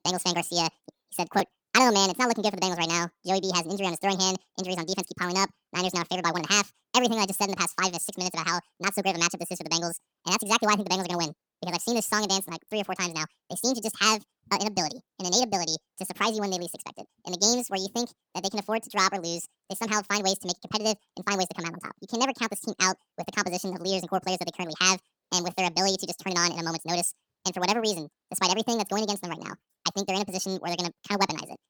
bengals fan garcia he said quote i don't know man it's not looking good for the bengals right now Joey B has an injury on his throwing hand. Injuries on defense keep piling up. Niners now are favored by one and a half. Everything that I just said in the past five to six minutes about how not so great of a matchup this is for the Bengals. And that's exactly why I think the Bengals are going to win because I've seen this song and dance like three or four times now. They seem to just have a, an ability, an innate ability to surprise you when they least expect it. In the games where you think that they can afford to drop or lose, they somehow find ways to make it competitive and find ways to come out on top. You can never count this team out with the composition of leaders and core players that they currently have and with their ability to just turn it on in a moment's notice. And for whatever reason, despite everything that's going against them right now, I think they're in a position where they're going to kind of weaponize it.